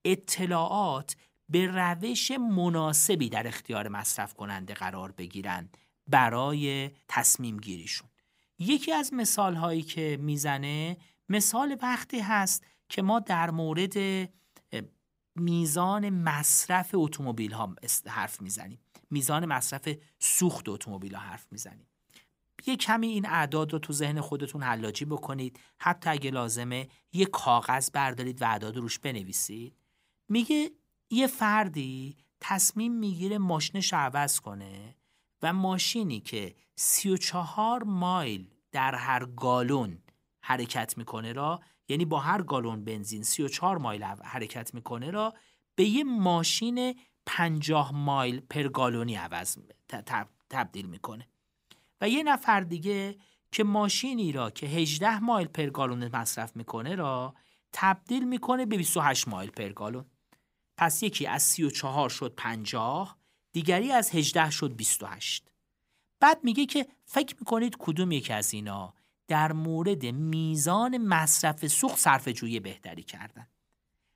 اطلاعات به روش مناسبی در اختیار مصرف کننده قرار بگیرند برای تصمیم گیریشون یکی از مثال هایی که میزنه مثال وقتی هست که ما در مورد میزان مصرف اتومبیل ها حرف میزنیم میزان مصرف سوخت اتومبیل ها حرف میزنیم یه کمی این اعداد رو تو ذهن خودتون حلاجی بکنید حتی اگه لازمه یه کاغذ بردارید و اعداد روش بنویسید میگه یه فردی تصمیم میگیره ماشینش رو عوض کنه و ماشینی که 34 مایل در هر گالون حرکت میکنه را یعنی با هر گالون بنزین 34 مایل حرکت میکنه را به یه ماشین 50 مایل پر گالونی عوض تبدیل میکنه و یه نفر دیگه که ماشینی را که 18 مایل پر گالون مصرف میکنه را تبدیل میکنه به 28 مایل پر گالون. پس یکی از 34 شد پنجاه، دیگری از 18 شد 28. بعد میگه که فکر میکنید کدوم یکی از اینا در مورد میزان مصرف سوخت صرفه جویی بهتری کردن.